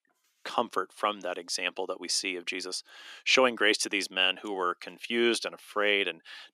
Comfort from that example that we see of Jesus showing grace to these men who were confused and afraid and